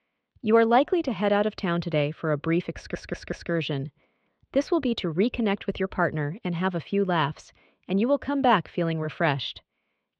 You are likely to head out of town today for a brief excursion. This will be to reconnect with your partner and have a few laughs, and you will come back feeling refreshed.